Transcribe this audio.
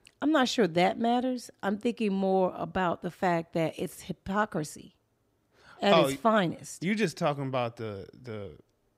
I'm not sure that matters. I'm thinking more about the fact that it's hypocrisy at oh, its finest. You are just talking about the the